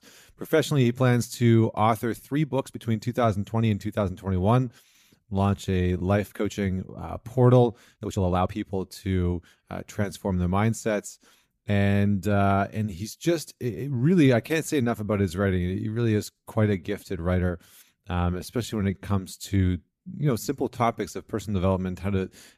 Professionally, he plans to author three books between 2020 and 2021, launch a life coaching uh, portal which will allow people to uh, transform their mindsets, and uh, and he's just it really I can't say enough about his writing. He really is quite a gifted writer, um, especially when it comes to. You know, simple topics of personal development how to